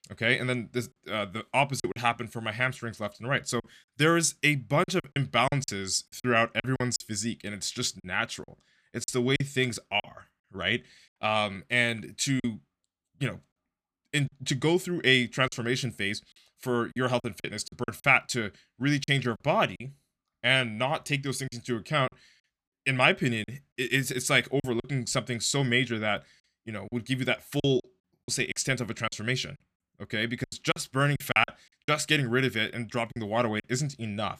Okay. And then this, uh, the opposite would happen for my hamstrings left and right. So there is a bunch of imbalances throughout everyone's physique. And it's just natural. It's the way things are, right? Um, and to you know in to go through a transformation phase for your health and fitness to burn fat to really change your body and not take those things into account, in my opinion, is it's like overlooking something so major that you know would give you that full We'll say extent of a transformation, okay? Because just burning fat, just getting rid of it, and dropping the water weight isn't